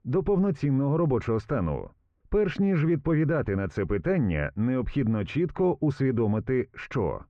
до повноцінного робочого стану? Перш ніж відповідати на це питання, необхідно чітко усвідомити, що